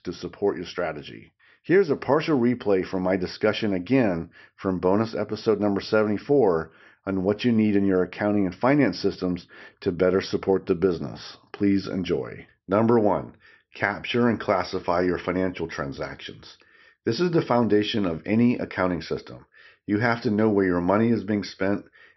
to support your strategy. Here's a partial replay from my discussion again from bonus episode number 74 on what you need in your accounting and finance systems to better support the business. Please enjoy. Number one, capture and classify your financial transactions. This is the foundation of any accounting system. You have to know where your money is being spent